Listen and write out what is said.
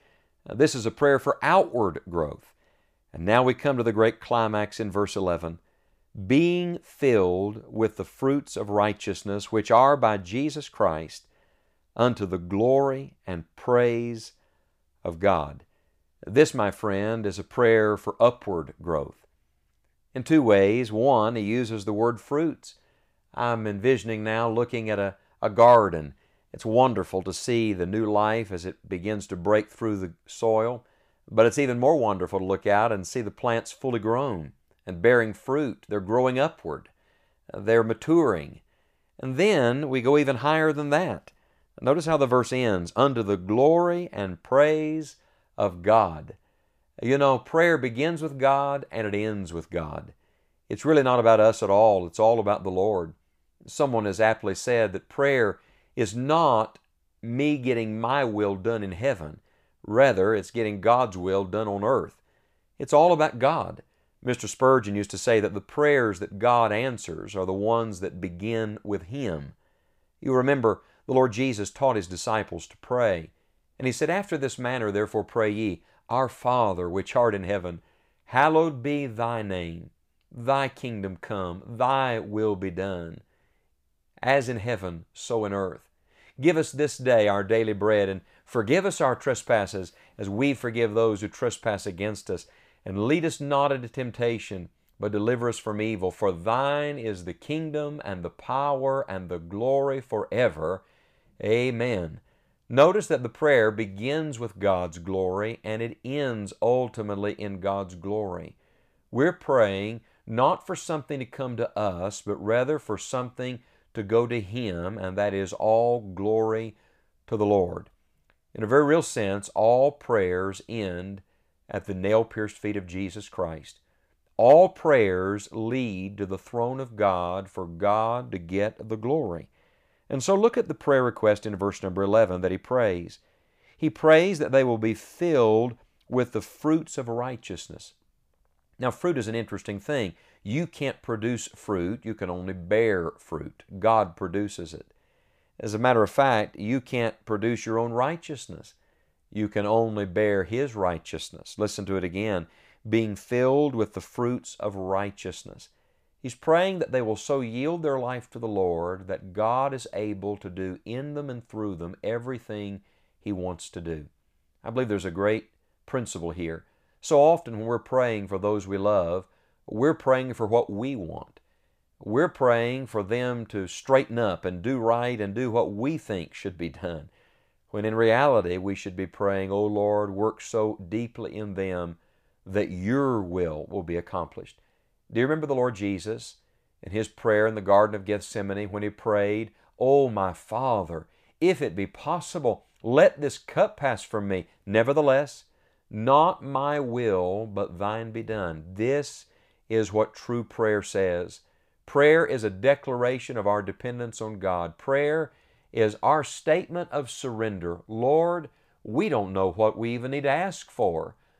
this is a prayer for outward growth. And now we come to the great climax in verse 11 being filled with the fruits of righteousness which are by Jesus Christ unto the glory and praise of God. This, my friend, is a prayer for upward growth. In two ways. One, he uses the word fruits. I'm envisioning now looking at a, a garden. It's wonderful to see the new life as it begins to break through the soil, but it's even more wonderful to look out and see the plants fully grown and bearing fruit. They're growing upward, they're maturing. And then we go even higher than that. Notice how the verse ends: Under the glory and praise of God. You know, prayer begins with God and it ends with God. It's really not about us at all, it's all about the Lord. Someone has aptly said that prayer is not me getting my will done in heaven. Rather, it's getting God's will done on earth. It's all about God. Mr. Spurgeon used to say that the prayers that God answers are the ones that begin with Him. You remember, the Lord Jesus taught His disciples to pray. And He said, After this manner, therefore, pray ye, Our Father, which art in heaven, hallowed be Thy name, Thy kingdom come, Thy will be done. As in heaven, so in earth. Give us this day our daily bread, and forgive us our trespasses as we forgive those who trespass against us. And lead us not into temptation, but deliver us from evil. For thine is the kingdom, and the power, and the glory forever. Amen. Notice that the prayer begins with God's glory, and it ends ultimately in God's glory. We're praying not for something to come to us, but rather for something. To go to Him, and that is all glory to the Lord. In a very real sense, all prayers end at the nail pierced feet of Jesus Christ. All prayers lead to the throne of God for God to get the glory. And so, look at the prayer request in verse number 11 that He prays. He prays that they will be filled with the fruits of righteousness. Now, fruit is an interesting thing. You can't produce fruit, you can only bear fruit. God produces it. As a matter of fact, you can't produce your own righteousness, you can only bear His righteousness. Listen to it again being filled with the fruits of righteousness. He's praying that they will so yield their life to the Lord that God is able to do in them and through them everything He wants to do. I believe there's a great principle here. So often when we're praying for those we love, we're praying for what we want we're praying for them to straighten up and do right and do what we think should be done when in reality we should be praying o oh lord work so deeply in them that your will will be accomplished. do you remember the lord jesus and his prayer in the garden of gethsemane when he prayed o oh, my father if it be possible let this cup pass from me nevertheless not my will but thine be done this. Is what true prayer says. Prayer is a declaration of our dependence on God. Prayer is our statement of surrender. Lord, we don't know what we even need to ask for,